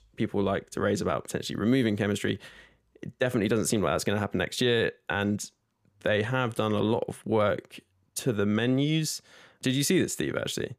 people like to raise about potentially removing chemistry. It definitely doesn't seem like that's going to happen next year, and they have done a lot of work to the menus. Did you see this, Steve? Actually,